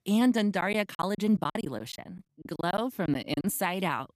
and Andaria Collagen Body Lotion. Glow from the inside out.